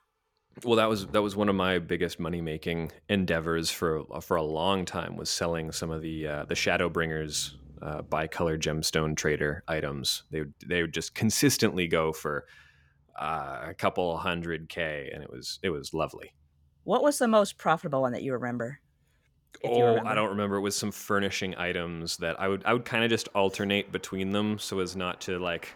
Well, that was that was one of my biggest money making endeavors for for a long time was selling some of the uh, the Shadowbringers uh bicolor gemstone trader items. They would they would just consistently go for uh, a couple hundred K and it was it was lovely. What was the most profitable one that you remember? If oh, I don't remember. It was some furnishing items that I would I would kind of just alternate between them, so as not to like